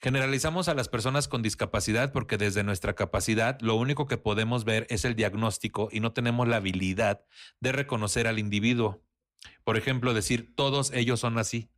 Generalizamos a las personas con discapacidad porque desde nuestra capacidad lo único que podemos ver es el diagnóstico y no tenemos la habilidad de reconocer al individuo. Por ejemplo, decir, todos ellos son así,